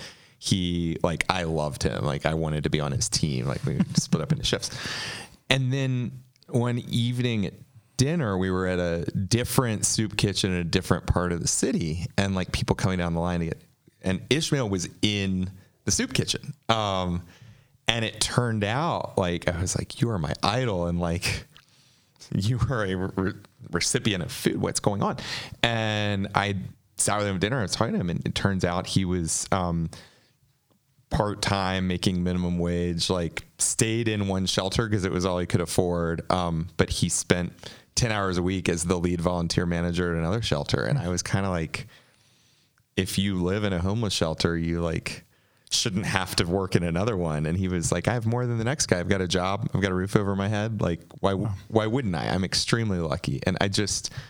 he like I loved him. Like I wanted to be on his team. Like we split up into shifts. And then one evening. At dinner we were at a different soup kitchen in a different part of the city and like people coming down the line to get... and ishmael was in the soup kitchen um, and it turned out like i was like you are my idol and like you are a re- recipient of food what's going on and i sat with him at dinner i was talking to him and it turns out he was um, part-time making minimum wage like stayed in one shelter because it was all he could afford um, but he spent 10 hours a week as the lead volunteer manager at another shelter. And I was kind of like, if you live in a homeless shelter, you like shouldn't have to work in another one. And he was like, I have more than the next guy. I've got a job. I've got a roof over my head. Like, why yeah. why wouldn't I? I'm extremely lucky. And I just